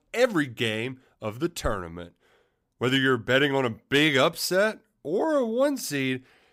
every game of the tournament whether you're betting on a big upset or a one seed